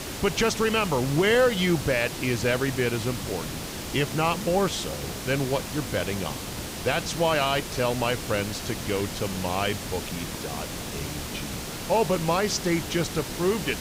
But just remember where you bet is every bit as important, if not more so, than what you're betting on. That's why I tell my friends to go to mybookie.ag. Oh, but my state just approved it.